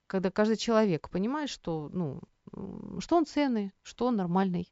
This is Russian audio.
когда каждый человек понимает, что, ну, что он ценный, что он нормальный